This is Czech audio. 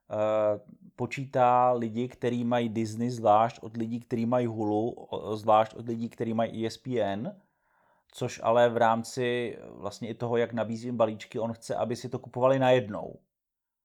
e, počítá lidi, který mají Disney, zvlášť od lidí, který mají Hulu, zvlášť od lidí, který mají ESPN, což ale v rámci vlastně i toho, jak nabízím balíčky, on chce, aby si to kupovali najednou.